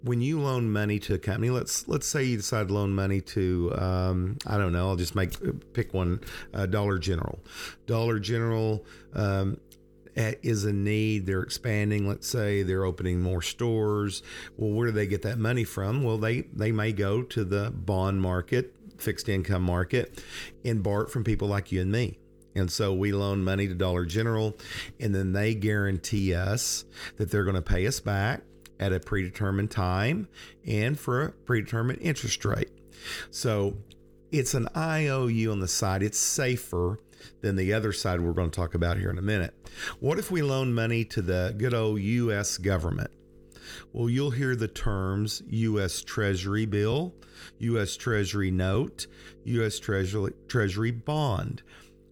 when you loan money to a company let's let's say you decide to loan money to um, I don't know I'll just make pick one uh, Dollar general. Dollar general um, is a need they're expanding let's say they're opening more stores. well where do they get that money from? Well they they may go to the bond market fixed income market and borrow it from people like you and me and so we loan money to Dollar General and then they guarantee us that they're going to pay us back at a predetermined time and for a predetermined interest rate. So it's an IOU on the side. It's safer than the other side we're going to talk about here in a minute. What if we loan money to the good old US government? Well, you'll hear the terms US Treasury bill, US Treasury note, US Treasury Treasury bond